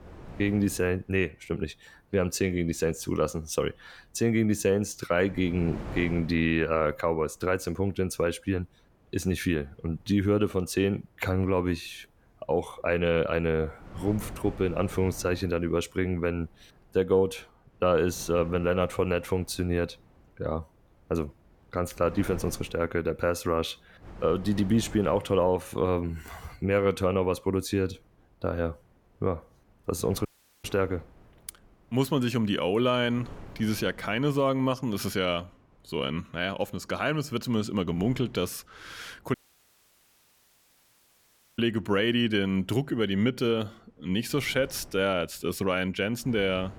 Gegen die Saints, nee, stimmt nicht. Wir haben zehn gegen die Saints zugelassen, sorry. Zehn gegen die Saints, drei gegen, gegen die äh, Cowboys. 13 Punkte in zwei Spielen ist nicht viel. Und die Hürde von zehn kann, glaube ich, auch eine, eine Rumpftruppe in Anführungszeichen dann überspringen, wenn der Goat da ist, äh, wenn Leonard von Nett funktioniert. Ja, also ganz klar, Defense ist unsere Stärke, der Pass Rush. Die DB spielen auch toll auf, mehrere Turnovers produziert. Daher, ja, das ist unsere Stärke. Muss man sich um die O-Line dieses Jahr keine Sorgen machen? Das ist ja so ein naja, offenes Geheimnis, wird zumindest immer gemunkelt, dass Kollege Brady den Druck über die Mitte nicht so schätzt. Ja, jetzt ist Ryan Jensen der